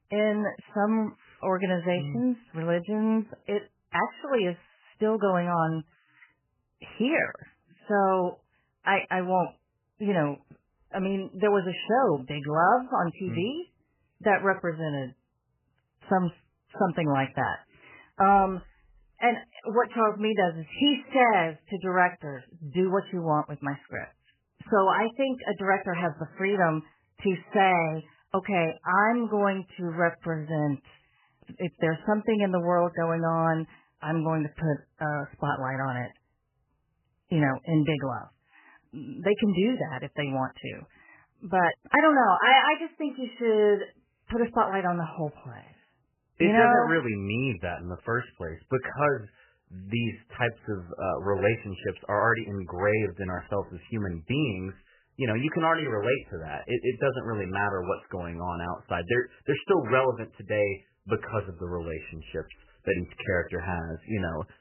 in some organizations, religions, it actually is still going on here. So I, I won't, you know. I mean, there was a show, Big Love, on TV, mm. that represented some something like that. Um, and what Charles Me does is he says to directors, "Do what you want with my script." So I think a director has the freedom to say, "Okay, I'm going to represent. If there's something in the world going on, I'm going to put a spotlight on it," you know, in Big Love. They can do that if they want to. But I don't know. I, I just think you should put a spotlight on the whole play. You it know? doesn't really need that in the first place because these types of uh, relationships are already engraved in ourselves as human beings, you know, you can already relate to that. it It doesn't really matter what's going on outside. they're They're still relevant today because of the relationships that each character has, you know,